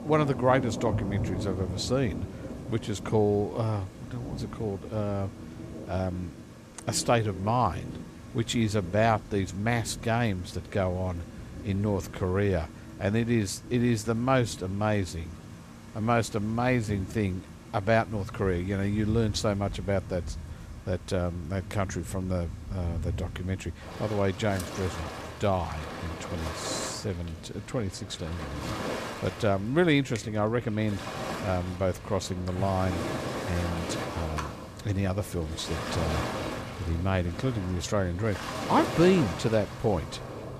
one of the greatest documentaries I've ever seen which is called uh, what was it called uh, um, a state of mind which is about these mass games that go on in North Korea and it is it is the most amazing a most amazing thing about North Korea you know you learn so much about that that um, that country from the uh, the documentary by the way james dresnok died in 2016 maybe but um, really interesting i recommend um, both crossing the line and um, any other films that uh, that he made, including the Australian Dream. I've been to that point